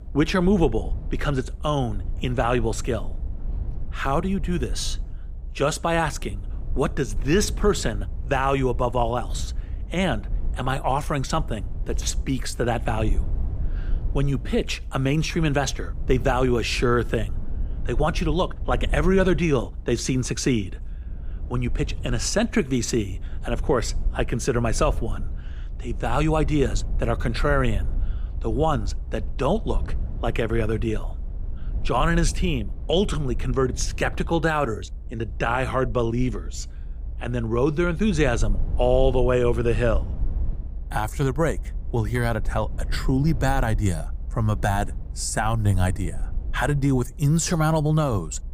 which are movable becomes its own invaluable skill. How do you do this? Just by asking, what does this person value above all else? And am I offering something that speaks to that value? When you pitch a mainstream investor, they value a sure thing. They want you to look like every other deal they've seen succeed. When you pitch an eccentric VC, and of course, I consider myself one, they value ideas that are contrarian, the ones that don't look like every other deal. John and his team ultimately converted skeptical doubters into diehard believers, and then rode their enthusiasm all the way over the hill. After the break, We'll hear how to tell a truly bad idea from a bad sounding idea, how to deal with insurmountable no's